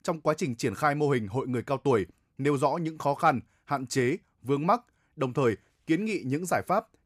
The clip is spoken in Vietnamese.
trong quá trình triển khai mô hình hội người cao tuổi, nêu rõ những khó khăn, hạn chế, vướng mắc Đồng thời, kiến nghị những giải pháp